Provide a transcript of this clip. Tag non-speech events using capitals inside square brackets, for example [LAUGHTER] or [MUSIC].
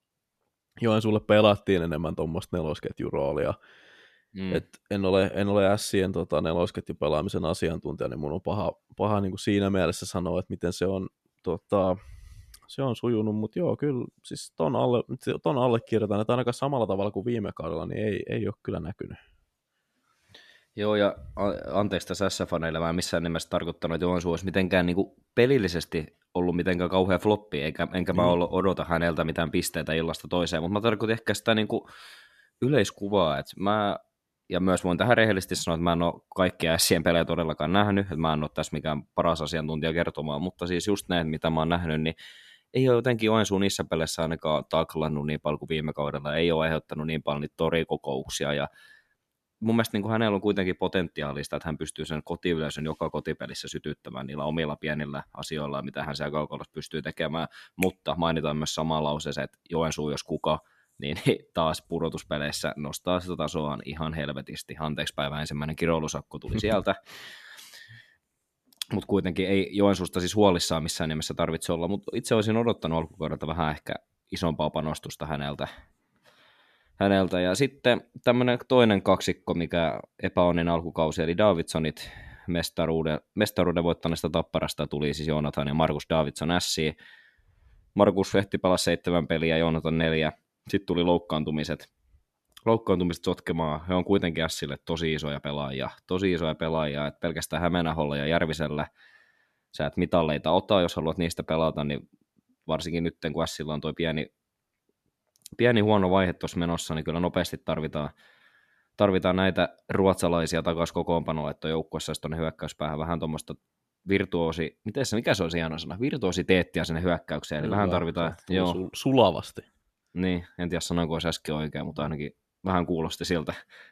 sulle pelattiin enemmän tuommoista nelosketjuroolia. Mm. en ole, en ole sien tota, pelaamisen asiantuntija, niin mun on paha, paha niin siinä mielessä sanoa, että miten se on, tota, se on sujunut. Mutta joo, kyllä, siis ton, alle, ton alle kirjotan, että ainakaan samalla tavalla kuin viime kaudella, niin ei, ei ole kyllä näkynyt. Joo, ja a- anteeksi tässä SF-faneille, mä en missään nimessä tarkoittanut, että olisi mitenkään niinku pelillisesti ollut mitenkään kauhea floppi, enkä mä mm. odota häneltä mitään pisteitä illasta toiseen, mutta mä tarkoitan ehkä sitä niinku yleiskuvaa, että mä ja myös voin tähän rehellisesti sanoa, että mä en ole kaikkia Sien pelejä todellakaan nähnyt, että mä en ole tässä mikään paras asiantuntija kertomaan, mutta siis just näin, mitä mä oon nähnyt, niin ei ole jotenkin Oensuun niissä ainakaan taklannut niin paljon kuin viime kaudella, ei ole aiheuttanut niin paljon niitä torikokouksia, ja mun mielestä niin hänellä on kuitenkin potentiaalista, että hän pystyy sen kotiyleisön joka kotipelissä sytyttämään niillä omilla pienillä asioilla, mitä hän siellä kaukalla pystyy tekemään, mutta mainitaan myös samalla lauseessa, että Joensuun jos kuka, niin taas pudotuspeleissä nostaa sitä tasoa ihan helvetisti. Anteeksi päivä ensimmäinen kiroilusakko tuli [LAUGHS] sieltä. Mutta kuitenkin ei Joensuusta siis huolissaan missään nimessä tarvitse olla, mutta itse olisin odottanut alkukaudelta vähän ehkä isompaa panostusta häneltä. häneltä. Ja sitten tämmöinen toinen kaksikko, mikä epäonnin alkukausi, eli Davidsonit mestaruuden, mestaruuden voittaneesta tapparasta tuli siis Joonathan ja Markus Davidson S. Markus Vehti seitsemän peliä, Joonathan neljä, sitten tuli loukkaantumiset. loukkaantumiset, sotkemaan. He on kuitenkin Sille tosi isoja pelaajia, tosi isoja pelaajia, että pelkästään Hämeenaholla ja Järvisellä sä et mitalleita ottaa, jos haluat niistä pelata, niin varsinkin nyt, kun Sillä on tuo pieni, pieni huono vaihe tuossa menossa, niin kyllä nopeasti tarvitaan, tarvitaan näitä ruotsalaisia takaisin kokoonpanoa, että joukkueessa on tuonne hyökkäyspäähän vähän tuommoista virtuosi, se, mikä se olisi hieno sana, virtuosi teettiä sinne hyökkäykseen, eli kyllä, vähän tarvitaan, joo. sulavasti, niin, en tiedä sanoa, kun olisi äsken oikein, mutta ainakin vähän kuulosti siltä.